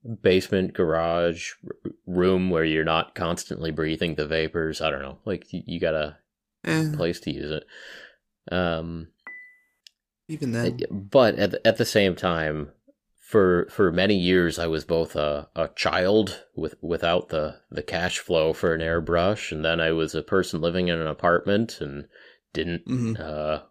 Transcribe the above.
basement garage r- room where you're not constantly breathing the vapors, I don't know like you, you got a uh, place to use it um, even that but at at the same time for for many years, I was both a, a child with, without the the cash flow for an airbrush, and then I was a person living in an apartment and didn't